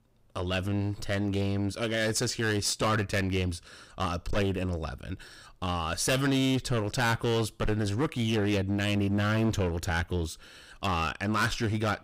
11 10 games okay it says here he started 10 games uh played in 11 uh 70 total tackles but in his rookie year he had 99 total tackles uh, and last year he got